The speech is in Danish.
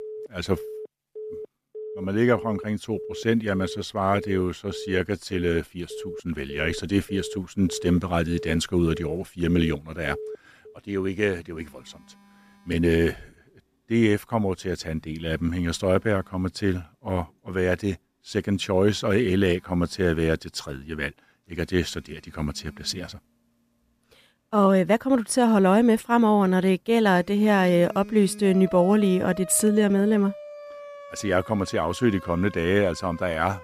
Altså, når man ligger på omkring 2 procent, jamen så svarer det jo så cirka til 80.000 vælgere. Så det er 80.000 stemmeberettigede danskere ud af de over 4 millioner, der er. Og det er jo ikke, det er jo ikke voldsomt. Men... Øh, DF kommer til at tage en del af dem. Hænger Støjbær kommer til at, være det second choice, og LA kommer til at være det tredje valg. Ikke? Og det er så der, de kommer til at placere sig. Og hvad kommer du til at holde øje med fremover, når det gælder det her oplyste nyborgerlige og det tidligere medlemmer? Altså jeg kommer til at afsøge de kommende dage, altså om der er